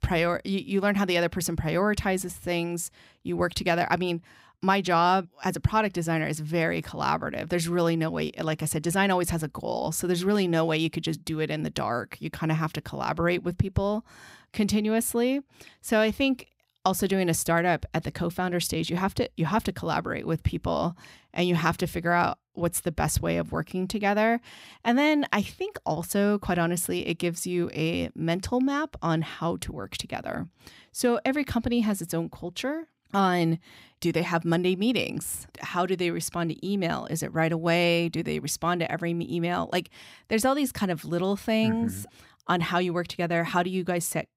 prioritize you learn how the other person prioritizes things you work together i mean my job as a product designer is very collaborative. There's really no way like I said design always has a goal, so there's really no way you could just do it in the dark. You kind of have to collaborate with people continuously. So I think also doing a startup at the co-founder stage, you have to you have to collaborate with people and you have to figure out what's the best way of working together. And then I think also quite honestly it gives you a mental map on how to work together. So every company has its own culture. On, do they have Monday meetings? How do they respond to email? Is it right away? Do they respond to every email? Like, there's all these kind of little things. Mm-hmm on how you work together. How do you guys set